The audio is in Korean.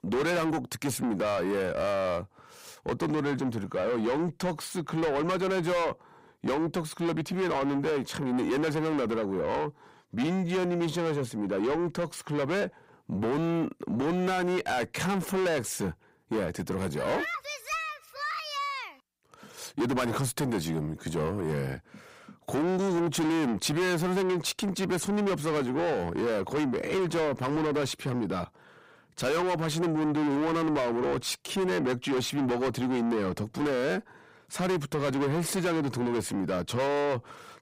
노래 한곡 듣겠습니다. 예, 어, 어떤 노래를 좀 들을까요? 영턱스 클럽 얼마 전에 저 영턱스 클럽이 TV에 나왔는데 참 옛날 생각 나더라고요. 민지현님이 시청하셨습니다. 영턱스 클럽의 몬 몬나니 아 캄플렉스 예 듣도록 하죠. 어? 얘도 많이 컸을 텐데 지금 그죠? 예. 0907님, 집에 새로 생긴 치킨집에 손님이 없어가지고, 예, 거의 매일 저 방문하다시피 합니다. 자영업 하시는 분들 응원하는 마음으로 치킨에 맥주 열심히 먹어드리고 있네요. 덕분에 살이 붙어가지고 헬스장에도 등록했습니다. 저,